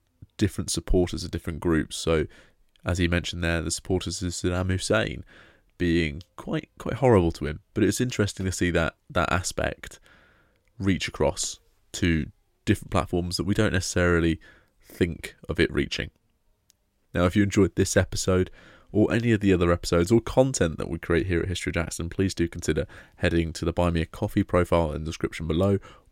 different supporters of different groups. So as he mentioned there, the supporters of Saddam Hussein being quite quite horrible to him but it's interesting to see that that aspect reach across to different platforms that we don't necessarily think of it reaching now if you enjoyed this episode or any of the other episodes or content that we create here at history Jackson please do consider heading to the buy me a coffee profile in the description below